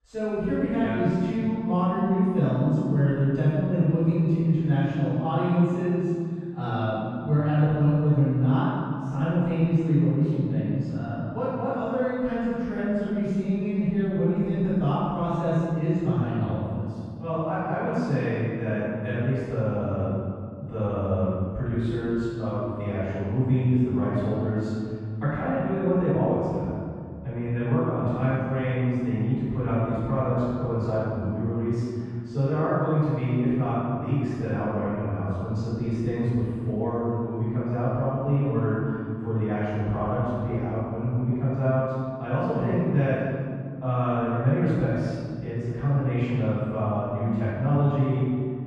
So here we have yep. these two modern new films where they're definitely looking to international audiences. Um, we're at a point where they're not simultaneously releasing things. Uh, what, what other kinds of trends are you seeing in here? What do you think the thought process is behind all of this? Well, I, I would say that at least the the producers of the actual movies, the rights holders are kind of doing what they've always done i mean they work on time frames they need to put out these products to coincide with the movie release so there are going to be if not leaks then outright announcements of these things before the movie comes out probably in order for the actual product to be out when the movie comes out i also yeah. think that uh, in many respects it's a combination of uh, new technology